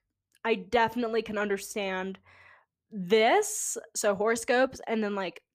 I definitely can understand this so horoscopes and then like